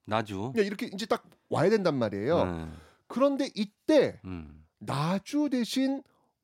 나주. 그냥 이렇게 이제 딱 와야 된단 말이에요. 네. 그런데 이때 음. 나주 대신